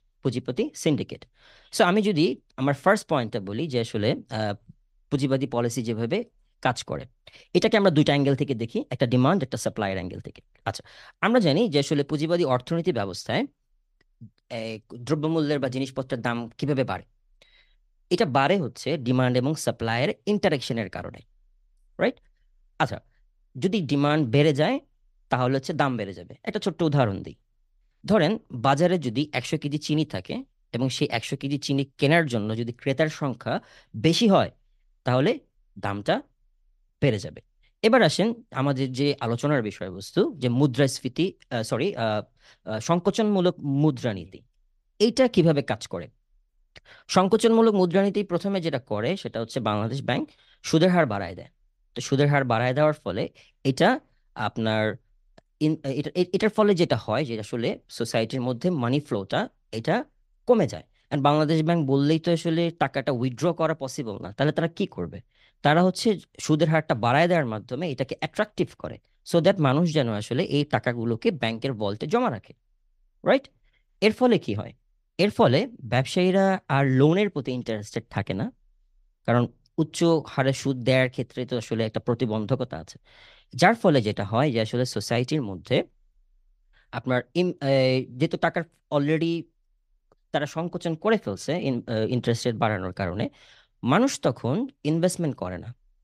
পুঁজিপতি syndicate so আমি যদি আমার ফার্স্ট পয়েন্টটা বলি যে আসলে পুঁজিবাদী পলিসি যেভাবে কাজ করে এটাকে আমরা দুইটা অ্যাঙ্গেল থেকে দেখি একটা ডিমান্ড একটা সাপ্লাইয়ের অ্যাঙ্গেল থেকে আচ্ছা আমরা জানি যে আসলে পুঁজিবাদী অর্থনীতি ব্যবস্থায় দ্রব্যমূল্যের বা জিনিসপত্রের দাম কীভাবে বাড়ে এটা বাড়ে হচ্ছে ডিমান্ড এবং সাপ্লাইয়ের ইন্টারেকশনের কারণে রাইট আচ্ছা যদি ডিমান্ড বেড়ে যায় তাহলে হচ্ছে দাম বেড়ে যাবে একটা ছোট্ট উদাহরণ দিই ধরেন বাজারে যদি একশো কেজি চিনি থাকে এবং সেই একশো কেজি চিনি কেনার জন্য যদি ক্রেতার সংখ্যা বেশি হয় তাহলে দামটা বেড়ে যাবে এবার আসেন আমাদের যে আলোচনার বিষয়বস্তু যে মুদ্রাস্ফীতি সরি সংকোচনমূলক মুদ্রানীতি এটা কিভাবে কাজ করে সংকোচনমূলক মুদ্রানীতি প্রথমে যেটা করে সেটা হচ্ছে বাংলাদেশ ব্যাংক সুদের হার বাড়ায় দেয় তো সুদের হার বাড়ায় দেওয়ার ফলে এটা আপনার এটার ফলে যেটা হয় যেটা আসলে সোসাইটির মধ্যে মানি ফ্লোটা এটা কমে যায় এন্ড বাংলাদেশ ব্যাংক বললেই তো আসলে টাকাটা উইথড্র করা পসিবল না তাহলে তারা কি করবে তারা হচ্ছে সুদের হারটা বাড়ায় দেওয়ার মাধ্যমে এটাকে অ্যাট্রাকটিভ করে সো দ্যাট মানুষ যেন আসলে এই টাকাগুলোকে ব্যাংকের বলতে জমা রাখে রাইট এর ফলে কি হয় এর ফলে ব্যবসায়ীরা আর লোনের প্রতি ইন্টারেস্টেড থাকে না কারণ উচ্চ হারে সুদ দেওয়ার ক্ষেত্রে তো আসলে একটা প্রতিবন্ধকতা আছে যার ফলে যেটা হয় যে আসলে সোসাইটির মধ্যে আপনার যেহেতু টাকার অলরেডি তারা সংকোচন করে ফেলছে বাড়ানোর কারণে মানুষ তখন ইনভেস্টমেন্ট করে না